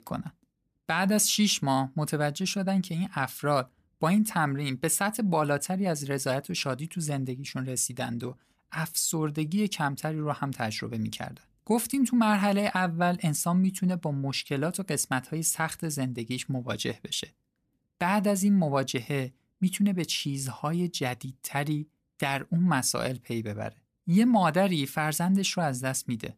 کنن. بعد از 6 ماه متوجه شدن که این افراد با این تمرین به سطح بالاتری از رضایت و شادی تو زندگیشون رسیدند و افسردگی کمتری رو هم تجربه میکردن گفتیم تو مرحله اول انسان میتونه با مشکلات و قسمتهای سخت زندگیش مواجه بشه بعد از این مواجهه میتونه به چیزهای جدیدتری در اون مسائل پی ببره یه مادری فرزندش رو از دست میده